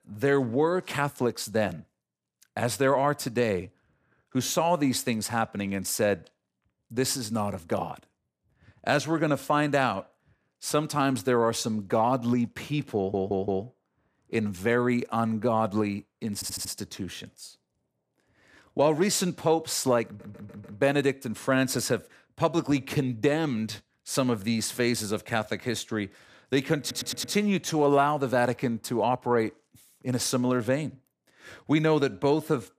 there were Catholics then, as there are today. Who saw these things happening and said, This is not of God. As we're gonna find out, sometimes there are some godly people in very ungodly institutions. While recent popes like Benedict and Francis have publicly condemned some of these phases of Catholic history, they continue to allow the Vatican to operate in a similar vein. We know that both have